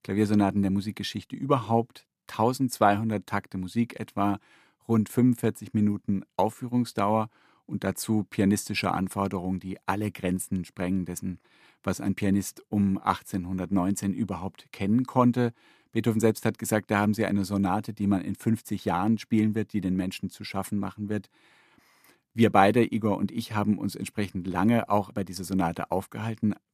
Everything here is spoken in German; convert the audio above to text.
Klaviersonaten der Musikgeschichte überhaupt, 1200 Takte Musik etwa, rund 45 Minuten Aufführungsdauer und dazu pianistische Anforderungen, die alle Grenzen sprengen dessen, was ein Pianist um 1819 überhaupt kennen konnte. Beethoven selbst hat gesagt, da haben Sie eine Sonate, die man in 50 Jahren spielen wird, die den Menschen zu schaffen machen wird. Wir beide, Igor und ich, haben uns entsprechend lange auch bei dieser Sonate aufgehalten,